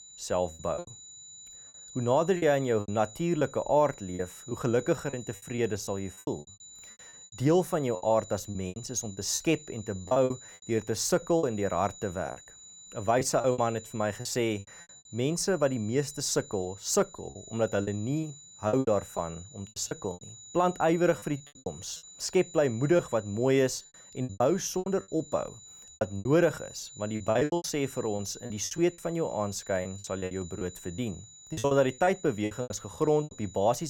self bou. Hoe nader jy aan jou natuurlike aard leef, hoe gelukkiger en tevreder sal jy voel. Deel van jou aard as mens is om te skep en te bou, deur te sukkel en deur hard te werk. 'n Wyse ou man het vir my gesê, mense wat die meeste sukkel, sukkel omdat hulle nie hou daarvan om te sukkel nie. Plant ywerig vir die toekoms, skep bly moedig wat mooi is en bou sonder ophou wat nodig is, want die Bybel sê vir ons, in die sweet van jou aanskyn sal jy jou brood verdien. Die solidariteitbeweging is gegrond op die